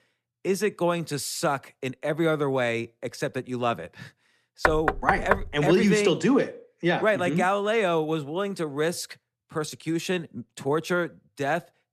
is it going to suck in every other way except that you love it? So right, every, and will you still do it? Yeah, right. Mm-hmm. Like Galileo was willing to risk persecution, torture, death